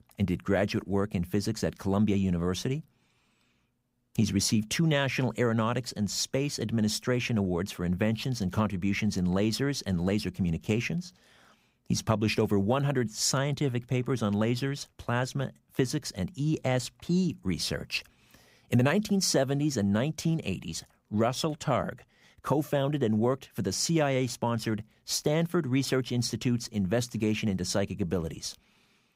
and did graduate work in physics at Columbia University. He's received two National Aeronautics and Space Administration Awards for inventions and contributions in lasers and laser communications. He's published over 100 scientific papers on lasers, plasma physics, and ESP research. In the 1970s and 1980s, Russell Targ co founded and worked for the CIA sponsored Stanford Research Institute's investigation into psychic abilities.